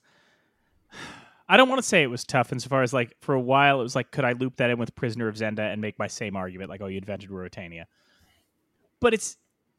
I don't want to say it was tough insofar as, like, for a while it was like, could I loop that in with Prisoner of Zenda and make my same argument? Like, oh, you invented Ruritania. But it's,